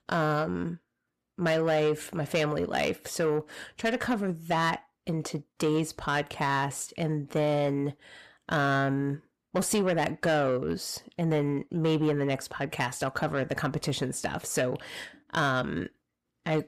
Um, my life, my family life. So, try to cover that in today's podcast and then um we'll see where that goes. And then maybe in the next podcast I'll cover the competition stuff. So, um I